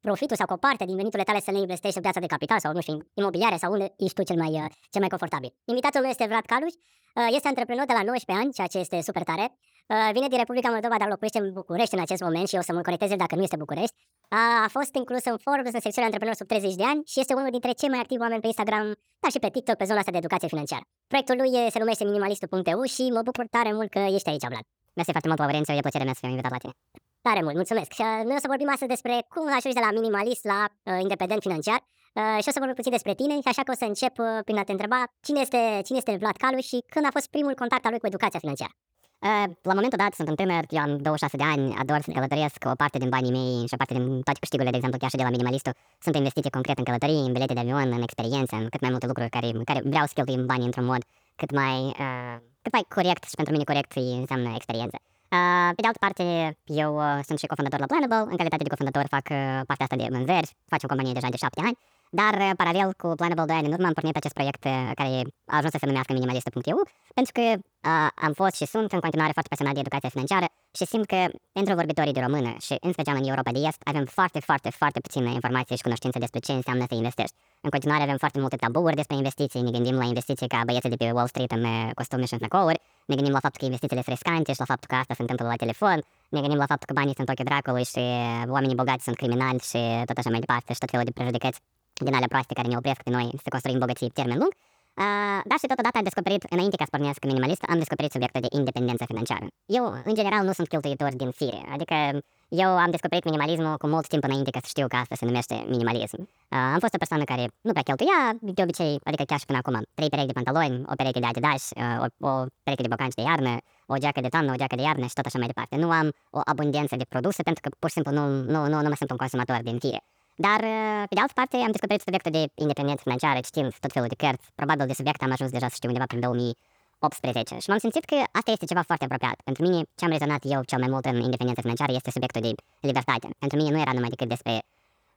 profitul sau cu o parte din veniturile tale să le investești în piața de capital sau nu știu, imobiliare sau unde ești tu cel mai, uh, cel mai confortabil. Invitatul meu este Vrat Caluș este antreprenor de la 19 ani, ceea ce este super tare. Vine din Republica Moldova, dar locuiește în București în acest moment și o să mă conectez el dacă nu este București. A, a fost inclus în Forbes în secțiunea antreprenori sub 30 de ani și este unul dintre cei mai activi oameni pe Instagram, dar și pe TikTok pe zona asta de educație financiară. Proiectul lui e, se numește Minimalistul.eu și mă bucur tare mult că ești aici, Vlad. Mersi foarte mult Laurențiu, e plăcerea mea să fiu invitat la tine. Tare mult, mulțumesc. Noi o să vorbim astăzi despre cum să de la minimalist la independent financiar și o să vorbim puțin despre tine. Așa că o să încep prin a te întreba cine este, cine este Vlad Calu și când a fost primul contact al lui cu educația financiară. La momentul dat, sunt în tânăr, eu am 26 de ani, ador să de călătoresc de. o parte din banii mei și o parte din toate câștigurile, de exemplu, chiar și de la minimalistul, sunt investite concret în călătorii, în bilete de avion, în experiență, în cât mai multe lucruri care, care vreau să cheltuim banii într-un mod cât mai uh, cât mai corect și pentru mine corect îi înseamnă experiență. Uh, pe de altă parte, eu sunt și cofondator la Planable, în calitate de cofondator fac partea asta de vânzări, facem companie deja de șapte ani, dar paralel cu Planable, 2 ani în urmă, am pornit acest proiect care e a ajuns să se numească minimalist.eu, pentru că a, am fost și sunt în continuare foarte pasionat de educația financiară și simt că pentru vorbitorii de română și în special în Europa de Est avem foarte, foarte, foarte puține informații și cunoștințe despre ce înseamnă să investești. În continuare avem foarte multe taburi despre investiții, ne gândim la investiții ca băieții de pe Wall Street în costume și în fracouri. Neganim lafat, kad investicijos yra riskantios, lafat, kad asta satinka la telefonu, neganim lafat, kad banias yra tokie drakului, ir žmonės bagais yra kriminaliai, ir to tažamaitį partiją, ir to feludį prejudikais dinaliai prasti, kurie neappriešt, kai mes statinėjim bagais į terminą ilgą, bet ir to to tada atskaipiau, anksčiau, kad spornėsti minimalistą, atskaipiau subjektą de independencia financiaro. Aš, in general, nesu nu kiltųjų turtingi firie, adica Eu am descoperit minimalismul cu mult timp înainte ca să știu că asta se numește minimalism. Uh, am fost o persoană care nu prea cheltuia, de obicei, adică chiar și până acum. trei perechi de pantaloni, o pereche de adiace, uh, o o pereche de bocanci de iarnă, o geacă de toamnă, o geacă de iarnă și tot așa mai departe. Nu am o abundență de produse pentru că pur și simplu nu, nu nu nu mă simt un consumator din fire. Dar, pe de altă parte, am descoperit subiectul de independență financiară, citind tot felul de cărți. Probabil de subiect am ajuns deja, să știu, undeva prin 2018. Și m-am simțit că asta este ceva foarte apropiat. Pentru mine, ce am rezonat eu cel mai mult în independență financiară este subiectul de libertate. Pentru mine nu era numai decât despre